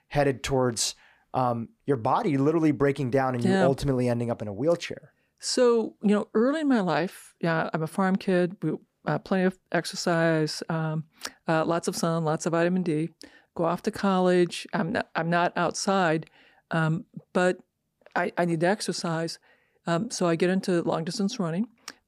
headed towards um, your body literally breaking down and yep. you ultimately ending up in a wheelchair so you know, early in my life, yeah, I'm a farm kid, we, uh, plenty of exercise, um, uh, lots of sun, lots of vitamin D. go off to college. I'm not, I'm not outside, um, but I, I need to exercise. Um, so I get into long distance running.